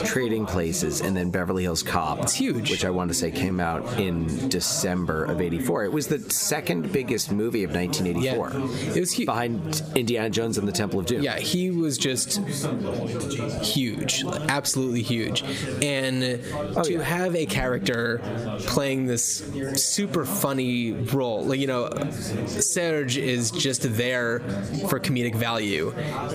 trading places and then beverly hills cop that's huge which i want to say came out in december of 84 it was the second biggest movie of 1984 yeah. it was hu- behind indiana jones and the temple of doom yeah he was just huge absolutely huge and oh, to yeah. have a character playing this super funny role like you know Serge is just there for comedic value